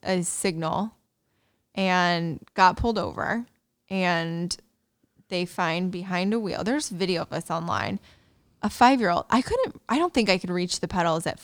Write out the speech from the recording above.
a signal and got pulled over and they find behind a wheel. There's video of this online. A five year old. I couldn't, I don't think I could reach the pedals at